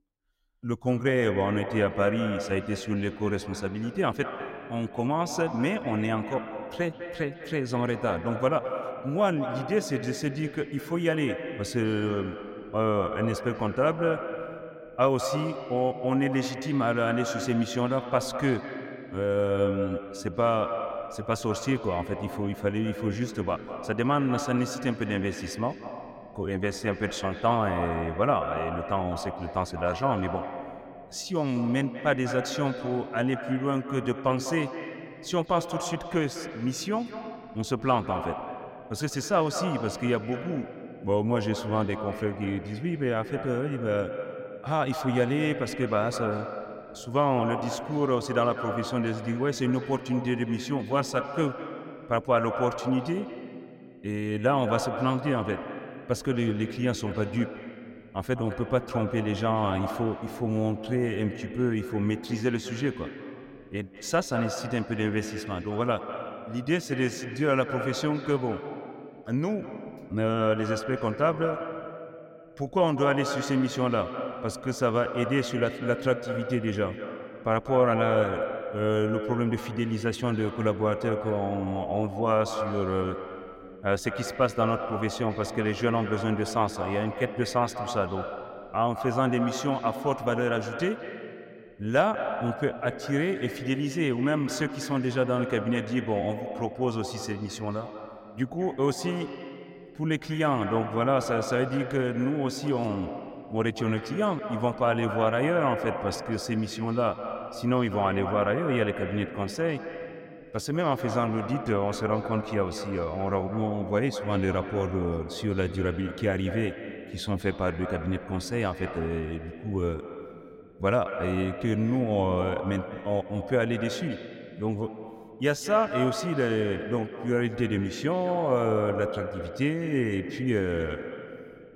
le Congrès, on était à Paris, ça a été sur l'éco-responsabilité. En fait, on commence, mais on est encore très très très en retard. Donc voilà. Moi, l'idée, c'est de se dire qu'il faut y aller parce qu'un euh, expert comptable a ah aussi, on, on est légitime à aller sur ces missions-là parce que euh, c'est pas c'est pas sorcier, quoi. En fait, il faut, il fallait, il faut juste. Bah, ça demande, ça nécessite un peu d'investissement. Qu'on investisse un peu de son temps et voilà. Et le temps, on sait que le temps, c'est de l'argent. Mais bon, si on ne mène pas des actions pour aller plus loin que de penser, si on pense tout de suite que mission, on se plante, en fait. Parce que c'est ça aussi, parce qu'il y a beaucoup. Bon, moi, j'ai souvent des confrères qui disent oui, mais en fait, euh, oui, bah, ah, il faut y aller parce que bah, ça. Souvent, on, le discours, c'est dans la profession, dit, ouais, c'est une opportunité de mission, voir ça que par rapport à l'opportunité, et là, on va se planter, en fait, parce que les, les clients ne sont pas dupes. En fait, on ne peut pas tromper les gens, hein. il, faut, il faut montrer un petit peu, il faut maîtriser le sujet, quoi. Et ça, ça nécessite un peu d'investissement. Donc, voilà, l'idée, c'est de dire à la profession que, bon, nous, euh, les experts comptables, pourquoi on doit aller sur ces missions-là parce que ça va aider sur l'attractivité déjà. Par rapport à la, euh, le problème de fidélisation de collaborateurs qu'on on voit sur euh, ce qui se passe dans notre profession, parce que les jeunes ont besoin de sens. Hein. Il y a une quête de sens, tout ça. Donc, en faisant des missions à forte valeur ajoutée, là, on peut attirer et fidéliser. Ou même ceux qui sont déjà dans le cabinet disent Bon, on vous propose aussi ces missions-là. Du coup, aussi pour les clients. Donc, voilà, ça, ça veut dire que nous aussi, on. On retire nos clients, ils ne vont pas aller voir ailleurs, en fait, parce que ces missions-là, sinon, ils vont aller voir ailleurs. Il y a les cabinets de conseil. Parce que même en faisant l'audit, on se rend compte qu'il y a aussi, on, on voyait souvent les rapports euh, sur la durabilité qui arrivaient, qui sont faits par des cabinets de conseil, en fait. Et, et du coup, euh, voilà. Et que nous, on, on, on peut aller dessus. Donc, il y a ça, et aussi, les, donc, pluralité des missions, euh, l'attractivité, et puis, euh,